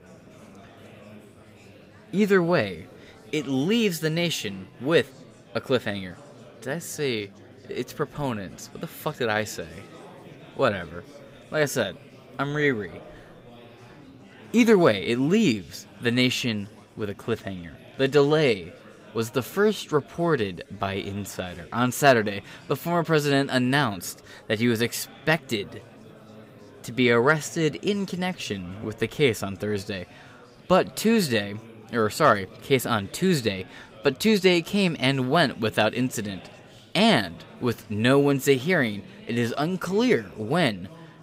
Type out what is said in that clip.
Either way. It leaves the nation with a cliffhanger. Did I say its proponents? What the fuck did I say? Whatever. Like I said, I'm ree ree. Either way, it leaves the nation with a cliffhanger. The delay was the first reported by insider on Saturday. The former president announced that he was expected to be arrested in connection with the case on Thursday, but Tuesday. Or sorry, case on Tuesday, but Tuesday came and went without incident, and with no Wednesday hearing, it is unclear when